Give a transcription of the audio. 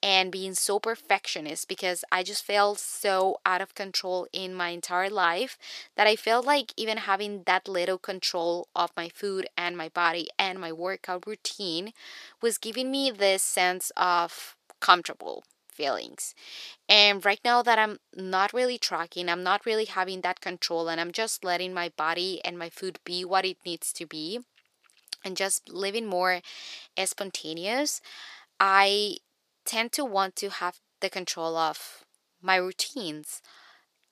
and being so perfectionist because I just felt so out of control in my entire life that I felt like even having that little control of my food and my body and my workout routine was giving me this sense of comfortable feelings and right now that i'm not really tracking i'm not really having that control and i'm just letting my body and my food be what it needs to be and just living more spontaneous i tend to want to have the control of my routines